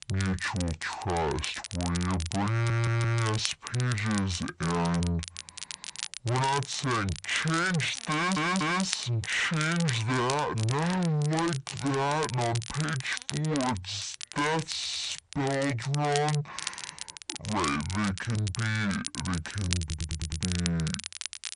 mutual trust, where you're bringing us pages and we're not saying change this and change that and i don't like that and on page four it's that's spelled wrong right they can be they can be